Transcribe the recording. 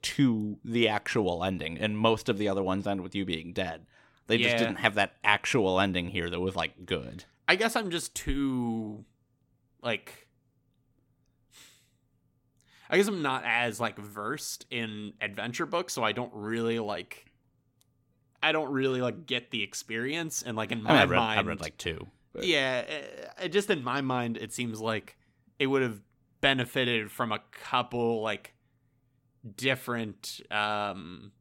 to the actual ending, and most of the other ones end with you being dead. They yeah. just didn't have that actual ending here that was like good. I guess I'm just too, like, I guess I'm not as like versed in adventure books, so I don't really like. I don't really like get the experience. And like in my I mean, I read, mind, I read, like two. But. Yeah. It, it, just in my mind, it seems like it would have benefited from a couple like different, um